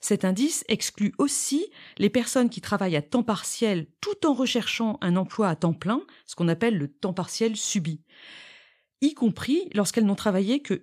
Cet indice exclut aussi les personnes qui travaillent à temps partiel tout en recherchant un emploi à temps plein, ce qu'on appelle le temps partiel subi. Y compris lorsqu'elles n'ont travaillé que